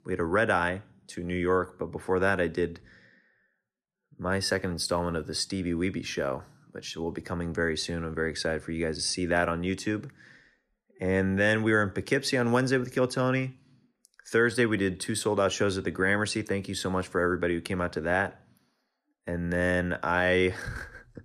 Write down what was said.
we had a red eye to New York. But before that, I did my second installment of the Stevie Weeby show which will be coming very soon. I'm very excited for you guys to see that on YouTube. And then we were in Poughkeepsie on Wednesday with Kill Tony. Thursday, we did two sold-out shows at the Gramercy. Thank you so much for everybody who came out to that. And then I